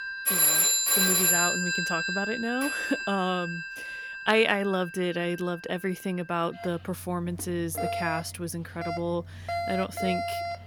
you know the movie's out and we can talk about it now um i i loved it i loved everything about the performances the cast was incredible i don't think